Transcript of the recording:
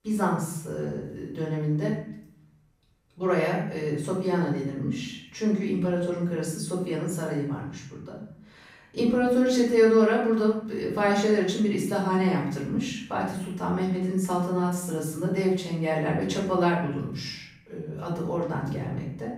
Bizans döneminde buraya e, Sofiana denirmiş. Çünkü imparatorun karısı Sofiana'nın sarayı varmış burada. İmparator Teodora burada fahişeler için bir islahane yaptırmış. Fatih Sultan Mehmet'in saltanatı sırasında dev çengeler ve çapalar bulunmuş. Adı oradan gelmekte.